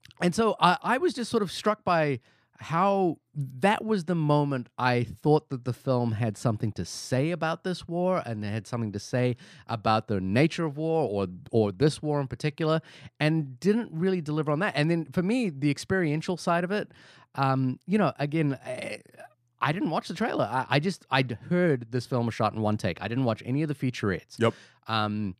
and so I, I was just sort of struck by. How that was the moment I thought that the film had something to say about this war and it had something to say about the nature of war or or this war in particular, and didn't really deliver on that. And then for me, the experiential side of it, um, you know, again, I, I didn't watch the trailer. I, I just I'd heard this film was shot in one take. I didn't watch any of the feature Yep. Um,